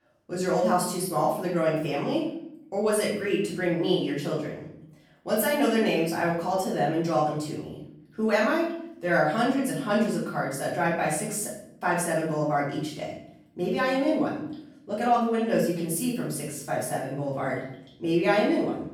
Was your old house too small for the growing family? Or was it greed to bring me your children? Once I know their names, I will call to them and draw them to me. Who am I? There are hundreds and hundreds of cars that drive by 657 Boulevard each day. Maybe I am in one. Look at all the windows you can see from 657 Boulevard. Maybe I am in one.